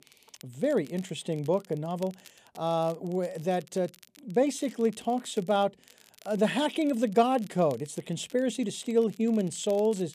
very interesting book, a novel uh, wh- that uh, basically talks about uh, the hacking of the God Code. It's the conspiracy to steal human souls. is